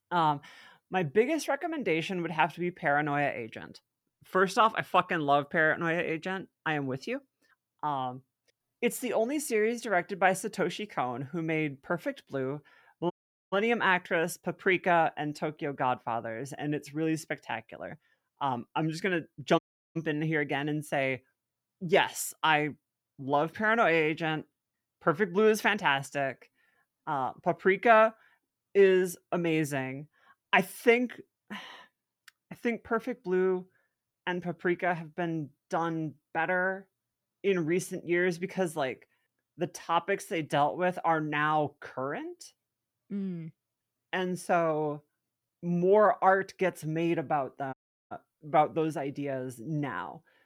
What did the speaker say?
my biggest recommendation would have to be Paranoia Agent. First off, I fucking love Paranoia Agent. I am with you. Um, it's the only series directed by Satoshi Kon, who made Perfect Blue. Millennium actress Paprika and Tokyo Godfathers, and it's really spectacular. Um, I'm just gonna jump in here again and say, yes, I love Paranoia Agent. Perfect Blue is fantastic. Uh, Paprika is amazing. I think I think Perfect Blue and Paprika have been done better in recent years because, like, the topics they dealt with are now current. Mm. And so, more art gets made about that about those ideas now.